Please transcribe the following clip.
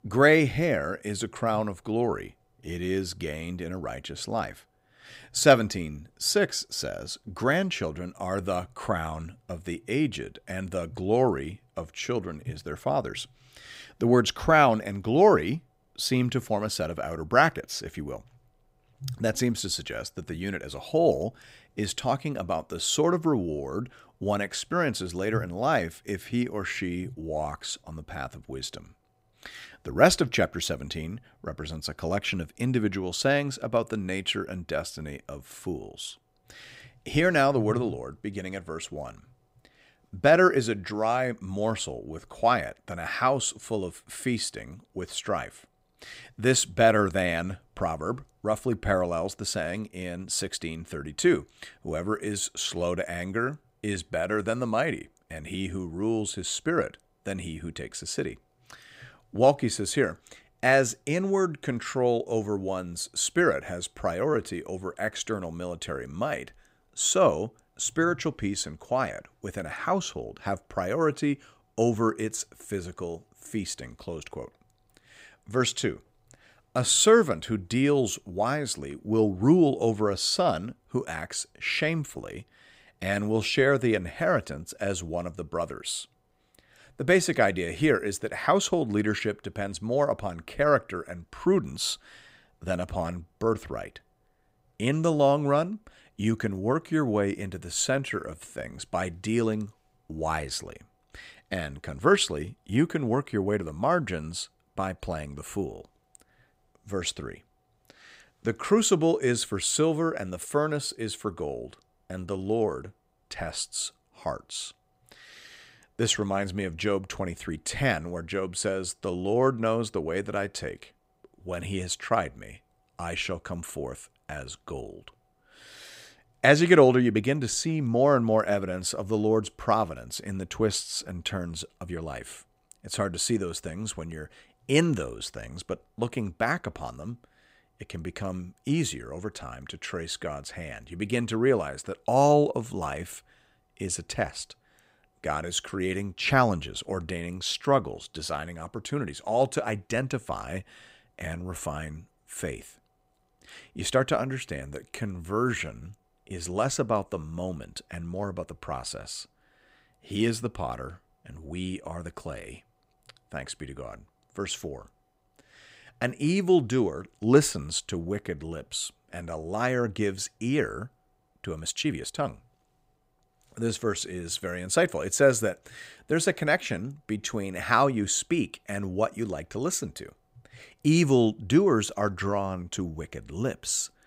gray hair is a crown of glory it is gained in a righteous life. 17.6 says, Grandchildren are the crown of the aged, and the glory of children is their fathers. The words crown and glory seem to form a set of outer brackets, if you will. That seems to suggest that the unit as a whole is talking about the sort of reward one experiences later in life if he or she walks on the path of wisdom. The rest of chapter 17 represents a collection of individual sayings about the nature and destiny of fools. Hear now the word of the Lord, beginning at verse 1. Better is a dry morsel with quiet than a house full of feasting with strife. This better than proverb roughly parallels the saying in 1632 Whoever is slow to anger is better than the mighty, and he who rules his spirit than he who takes a city. Walkie says here, as inward control over one's spirit has priority over external military might, so spiritual peace and quiet within a household have priority over its physical feasting. Verse 2 A servant who deals wisely will rule over a son who acts shamefully and will share the inheritance as one of the brothers. The basic idea here is that household leadership depends more upon character and prudence than upon birthright. In the long run, you can work your way into the center of things by dealing wisely. And conversely, you can work your way to the margins by playing the fool. Verse 3 The crucible is for silver and the furnace is for gold, and the Lord tests hearts. This reminds me of Job 23:10 where Job says, "The Lord knows the way that I take; when he has tried me, I shall come forth as gold." As you get older, you begin to see more and more evidence of the Lord's providence in the twists and turns of your life. It's hard to see those things when you're in those things, but looking back upon them, it can become easier over time to trace God's hand. You begin to realize that all of life is a test. God is creating challenges, ordaining struggles, designing opportunities, all to identify and refine faith. You start to understand that conversion is less about the moment and more about the process. He is the potter and we are the clay. Thanks be to God. Verse 4 An evildoer listens to wicked lips, and a liar gives ear to a mischievous tongue. This verse is very insightful. It says that there's a connection between how you speak and what you like to listen to. Evil doers are drawn to wicked lips.